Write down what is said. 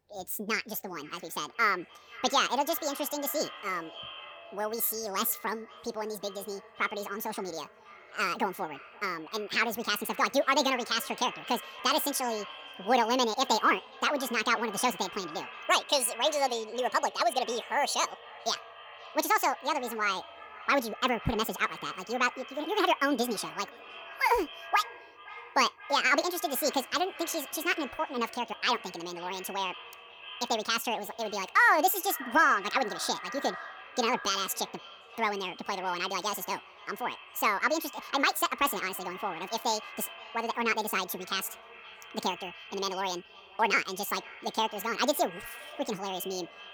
It's not just the one... As we've said... Um but yeah it'll just be interesting to see um, will we see less from people in these big disney properties on social media uh, going forward um, and how does recasting stuff go like do are they gonna recast her character because that essentially would eliminate if they aren't that would just knock out one of the shows that they had planned to do right because rangers of the new republic that was gonna be her show yeah which is also the other reason why why would you ever put a message out like that like you were about you, you're gonna you're gonna have your own disney show like what but yeah i'll be interested to see because i don't think she's she's not an important enough character i don't think in the mandalorian to where if they recast her it was it would be like oh this is just wrong like i wouldn't give a shit like you could get another badass chick to throw in there to play the role and i'd be like yeah this is dope i'm for it so i'll be interested i might set a precedent honestly going forward of if they dec- whether they, or not they decide to recast the character in the mandalorian or not and just like the character is gone i did see a freaking hilarious meme